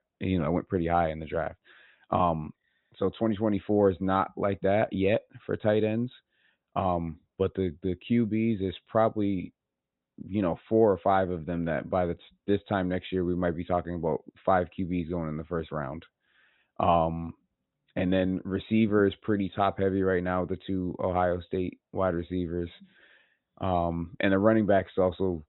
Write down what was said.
you know, went pretty high in the draft. Um so 2024 is not like that yet for tight ends. Um but the, the QBs is probably, you know, four or five of them that by the t- this time next year, we might be talking about five QBs going in the first round. Um, and then receiver is pretty top heavy right now, the two Ohio State wide receivers. Um, and the running backs also